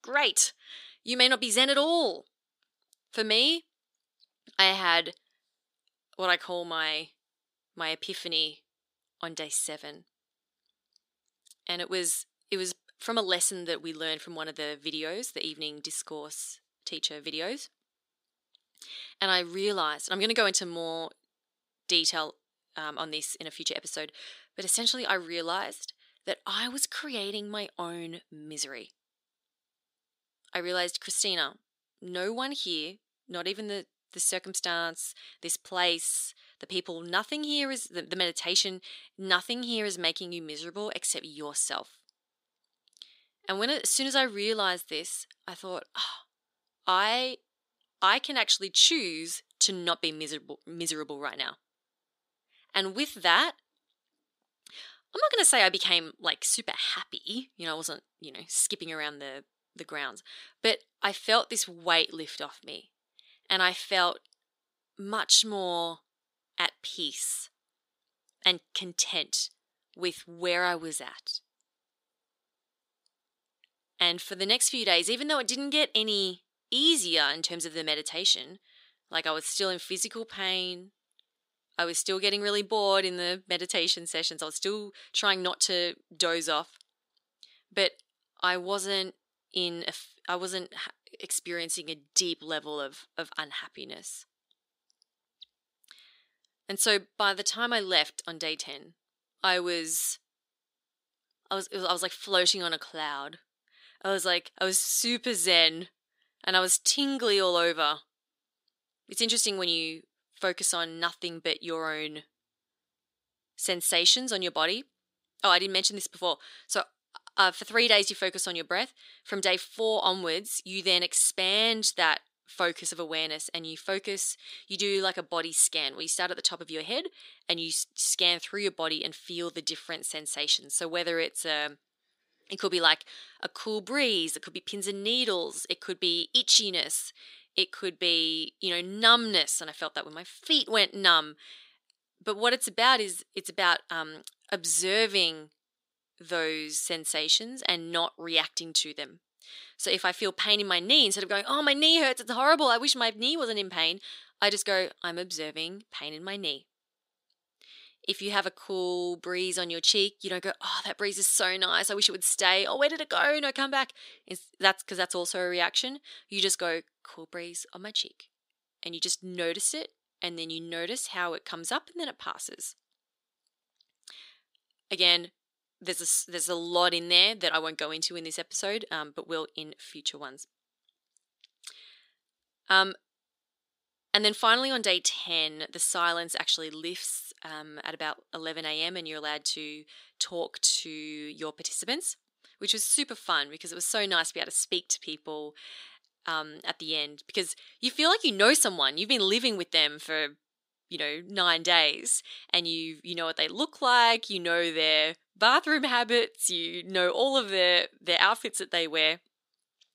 great. You may not be Zen at all. For me, I had what I call my my epiphany. On day seven, and it was it was from a lesson that we learned from one of the videos, the evening discourse teacher videos, and I realised. and I'm going to go into more detail um, on this in a future episode, but essentially, I realised that I was creating my own misery. I realised, Christina, no one here, not even the the circumstance, this place. The people, nothing here is the meditation. Nothing here is making you miserable except yourself. And when, as soon as I realised this, I thought, oh, "I, I can actually choose to not be miserable, miserable right now." And with that, I'm not going to say I became like super happy. You know, I wasn't. You know, skipping around the the grounds, but I felt this weight lift off me, and I felt much more at peace and content with where i was at and for the next few days even though it didn't get any easier in terms of the meditation like i was still in physical pain i was still getting really bored in the meditation sessions i was still trying not to doze off but i wasn't in a, i wasn't experiencing a deep level of, of unhappiness and so by the time i left on day 10 i was i was i was like floating on a cloud i was like i was super zen and i was tingly all over it's interesting when you focus on nothing but your own sensations on your body oh i didn't mention this before so uh, for three days you focus on your breath from day four onwards you then expand that focus of awareness and you focus you do like a body scan where you start at the top of your head and you scan through your body and feel the different sensations so whether it's um it could be like a cool breeze it could be pins and needles it could be itchiness it could be you know numbness and i felt that when my feet went numb but what it's about is it's about um observing those sensations and not reacting to them so, if I feel pain in my knee, instead of going, Oh, my knee hurts. It's horrible. I wish my knee wasn't in pain. I just go, I'm observing pain in my knee. If you have a cool breeze on your cheek, you don't go, Oh, that breeze is so nice. I wish it would stay. Oh, where did it go? No, come back. That's because that's also a reaction. You just go, Cool breeze on my cheek. And you just notice it. And then you notice how it comes up and then it passes. Again, there's a there's a lot in there that I won't go into in this episode, um, but will in future ones. Um, and then finally on day ten, the silence actually lifts um, at about eleven a.m. and you're allowed to talk to your participants, which was super fun because it was so nice to be able to speak to people um, at the end because you feel like you know someone you've been living with them for you know nine days and you you know what they look like you know they're Bathroom habits, you know all of their their outfits that they wear,